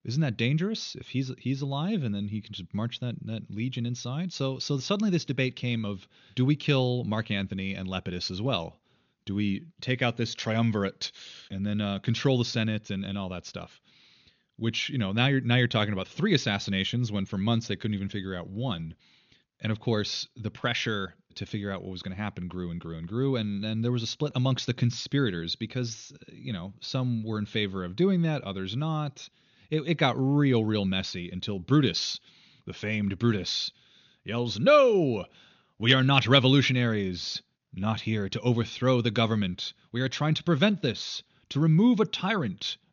Isn't that dangerous if he's he's alive and then he can just march that, that legion inside? So So suddenly this debate came of, do we kill Mark Anthony and Lepidus as well? Do we take out this triumvirate and then uh, control the Senate and, and all that stuff? Which you know now you're now you're talking about three assassinations when for months they couldn't even figure out one. And of course, the pressure to figure out what was going to happen grew and grew and grew. And then there was a split amongst the conspirators because, you know, some were in favor of doing that, others not. It, it got real, real messy until Brutus, the famed Brutus, yells, No, we are not revolutionaries, I'm not here to overthrow the government. We are trying to prevent this, to remove a tyrant,